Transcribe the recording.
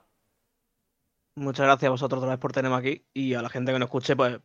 Muchas gracias a vosotros otra vez por tenerme aquí y a la gente que nos escuche pues